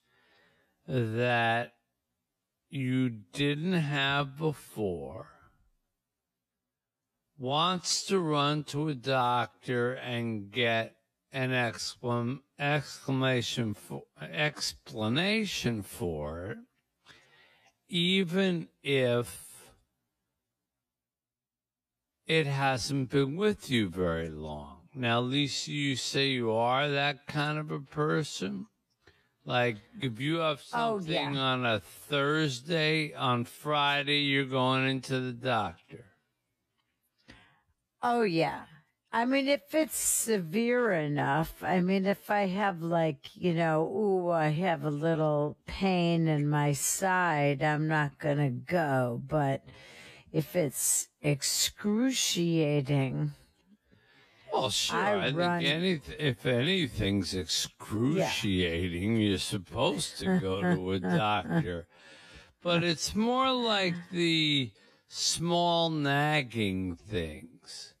that you didn't have before, wants to run to a doctor and get an exclam- exclamation for, explanation for it, even if it hasn't been with you very long? Now, Lisa, you say you are that kind of a person. Like, if you have something oh, yeah. on a Thursday, on Friday, you're going into the doctor. Oh yeah. I mean, if it's severe enough. I mean, if I have like you know, ooh, I have a little pain in my side, I'm not going to go. But if it's excruciating, well, sure. I, I think any, if anything's excruciating, yeah. you're supposed to go to a doctor. but it's more like the small nagging things.